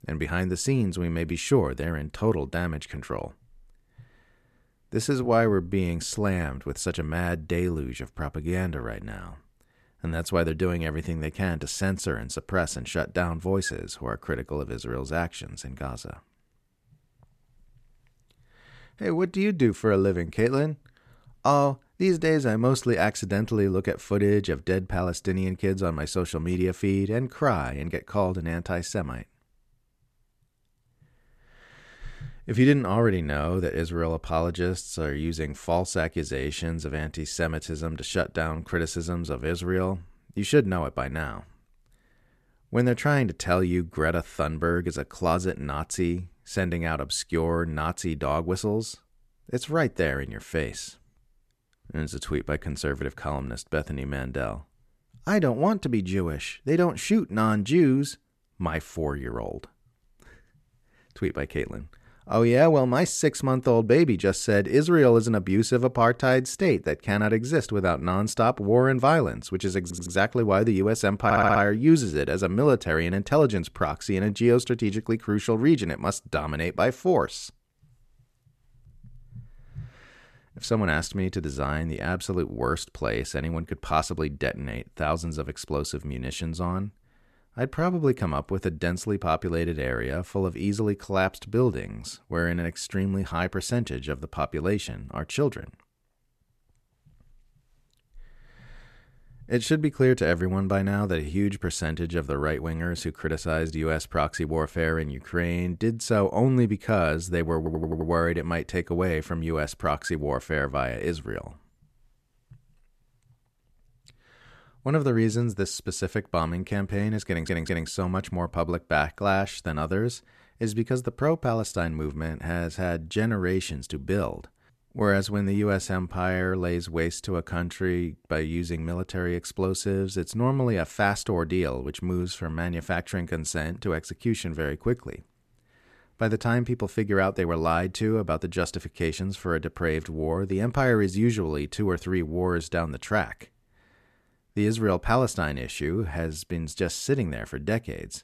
and behind the scenes we may be sure they're in total damage control. This is why we're being slammed with such a mad deluge of propaganda right now, and that's why they're doing everything they can to censor and suppress and shut down voices who are critical of Israel's actions in Gaza. Hey, what do you do for a living, Caitlin? Oh, these days I mostly accidentally look at footage of dead Palestinian kids on my social media feed and cry and get called an anti Semite. If you didn't already know that Israel apologists are using false accusations of anti Semitism to shut down criticisms of Israel, you should know it by now. When they're trying to tell you Greta Thunberg is a closet Nazi sending out obscure Nazi dog whistles, it's right there in your face. And it's a tweet by conservative columnist Bethany Mandel: "I don't want to be Jewish. They don't shoot non-Jews." My four-year-old. Tweet by Caitlin: "Oh yeah, well, my six-month-old baby just said Israel is an abusive apartheid state that cannot exist without non-stop war and violence, which is exactly why the U.S. empire uses it as a military and intelligence proxy in a geostrategically crucial region. It must dominate by force." If someone asked me to design the absolute worst place anyone could possibly detonate thousands of explosive munitions on, I'd probably come up with a densely populated area full of easily collapsed buildings wherein an extremely high percentage of the population are children. It should be clear to everyone by now that a huge percentage of the right wingers who criticized US proxy warfare in Ukraine did so only because they were worried it might take away from US proxy warfare via Israel. One of the reasons this specific bombing campaign is getting so much more public backlash than others is because the pro Palestine movement has had generations to build. Whereas when the U.S. empire lays waste to a country by using military explosives, it's normally a fast ordeal which moves from manufacturing consent to execution very quickly. By the time people figure out they were lied to about the justifications for a depraved war, the empire is usually two or three wars down the track. The Israel Palestine issue has been just sitting there for decades,